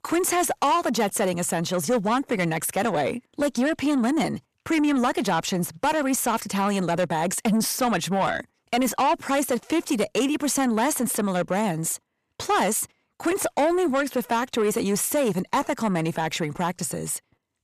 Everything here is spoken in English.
Quince has all the jet-setting essentials you'll want for your next getaway, like European linen, premium luggage options, buttery soft Italian leather bags, and so much more. And is all priced at 50 to 80 percent less than similar brands. Plus, Quince only works with factories that use safe and ethical manufacturing practices.